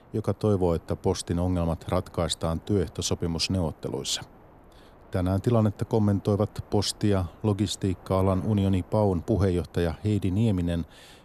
joka toivoo, että postin ongelmat ratkaistaan työehtosopimusneuvotteluissa. Tänään tilannetta kommentoivat postia logistiikkaalan logistiikka-alan unioni PAUN puheenjohtaja Heidi Nieminen